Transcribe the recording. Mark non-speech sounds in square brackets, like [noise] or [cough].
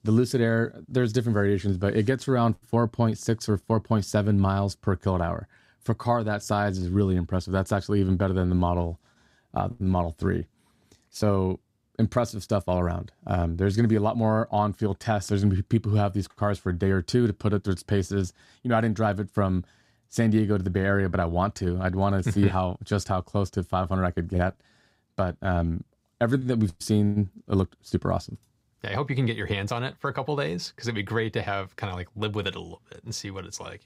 the Lucid Air, there's different variations, but it gets around 4.6 or 4.7 miles per kilowatt hour for a car that size is really impressive. That's actually even better than the model, uh, the model three. So impressive stuff all around. Um, there's going to be a lot more on field tests. There's going to be people who have these cars for a day or two to put it through its paces. You know, I didn't drive it from. San Diego to the Bay Area, but I want to. I'd want to see [laughs] how just how close to 500 I could get. But um, everything that we've seen, it looked super awesome. Yeah, I hope you can get your hands on it for a couple of days because it'd be great to have kind of like live with it a little bit and see what it's like.